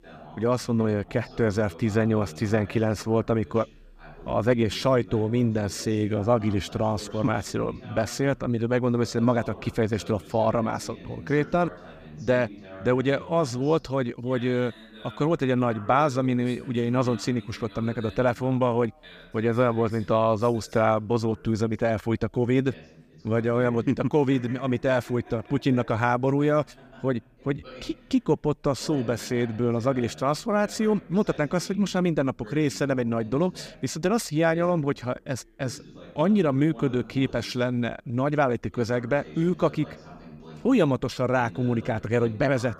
Ugye azt mondom, hogy 2018-19 volt, amikor az egész sajtó, minden szég az agilis transformációról beszélt, amit megmondom, hogy ez magát a kifejezéstől a falra mászok konkrétan, de, de ugye az volt, hogy, hogy akkor volt egy nagy báz, amin ugye én azon cínikuskodtam neked a telefonban, hogy, hogy, ez olyan volt, mint az Ausztrál bozót amit elfújt a Covid, vagy olyan volt, mint a Covid, amit elfújt a Putyinnak a háborúja, hogy, hogy ki, kikopott a szóbeszédből az agilis transformáció, mondhatnánk azt, hogy most már mindennapok része, nem egy nagy dolog, viszont én azt hiányolom, hogyha ez, ez annyira működőképes lenne nagyvállalati közegbe, ők, akik folyamatosan rákommunikáltak erre, hogy